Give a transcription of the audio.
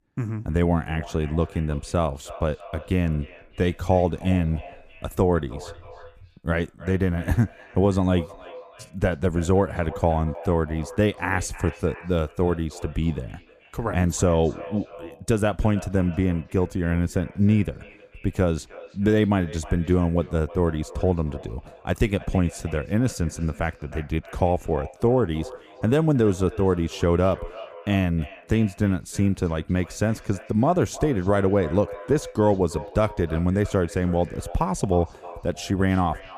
and they weren't actually looking themselves. But again, they called in authorities, right? They didn't. it wasn't like that. The resort had to call on authorities. They asked for the, the authorities to be there. Correct. and so does that point to them being guilty or innocent neither because they might have just been doing what the authorities told them to do i think it points to their innocence and the fact that they did call for authorities and then when those authorities showed up and things didn't seem to like make sense because the mother stated right away look this girl was abducted and when they started saying well it's possible that she ran off